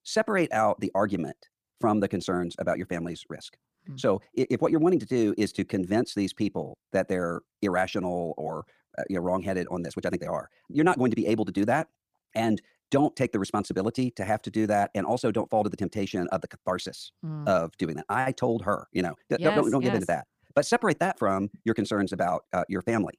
separate out the argument from the concerns about your family's risk. Mm. So, if, if what you're wanting to do is to convince these people that they're irrational or uh, you know wrongheaded on this, which I think they are, you're not going to be able to do that. And don't take the responsibility to have to do that. And also don't fall to the temptation of the catharsis mm. of doing that. I told her, you know, yes, don't, don't, don't yes. get into that. But separate that from your concerns about uh, your family.